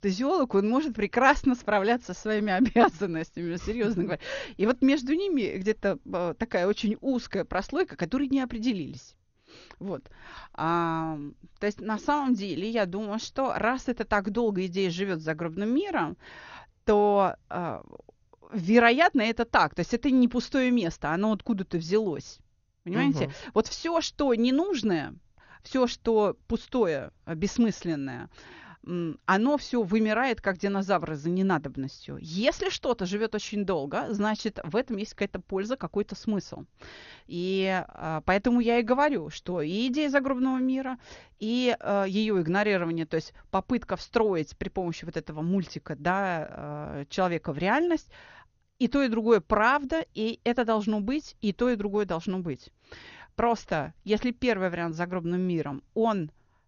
он может прекрасно справляться со своими обязанностями, серьезно говоря. И вот между ними где-то такая очень узкая прослойка, которые не определились. Вот. то есть на самом деле я думаю, что раз это так долго идея живет за гробным миром, то, э, вероятно, это так. То есть это не пустое место, оно откуда-то взялось. Понимаете? Угу. Вот все, что ненужное, все, что пустое, бессмысленное, оно все вымирает, как динозавры, за ненадобностью. Если что-то живет очень долго, значит, в этом есть какая-то польза, какой-то смысл. И а, поэтому я и говорю, что и идея загробного мира, и а, ее игнорирование, то есть попытка встроить при помощи вот этого мультика да, человека в реальность, и то, и другое правда, и это должно быть, и то, и другое должно быть. Просто если первый вариант с загробным миром, он